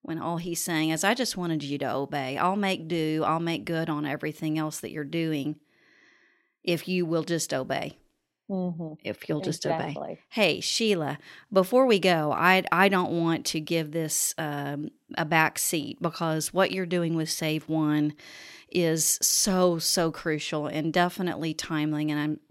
when all he's saying is, I just wanted you to obey. I'll make do, I'll make good on everything else that you're doing. If you will just obey, mm-hmm. if you'll just exactly. obey. Hey, Sheila, before we go, I, I don't want to give this um, a back seat because what you're doing with Save One is so, so crucial and definitely timely and I'm